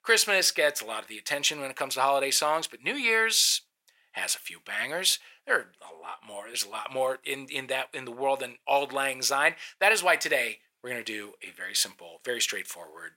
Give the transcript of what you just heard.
Christmas gets a lot of the attention when it comes to holiday songs, but New Year's has a few bangers. There are a lot more. There's a lot more in in that in the world than Auld Lang Syne." That is why today we're going to do a very simple, very straightforward